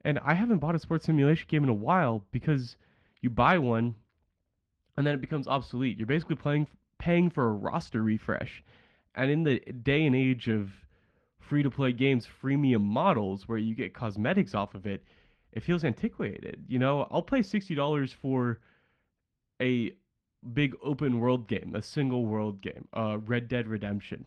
And I haven't bought a sports simulation game in a while because you buy one and then it becomes obsolete. You're basically playing f- paying for a roster refresh. And in the day and age of free-to-play games, freemium models where you get cosmetics off of it, it feels antiquated. You know, I'll play $60 for... A big open world game, a single world game, uh Red Dead Redemption,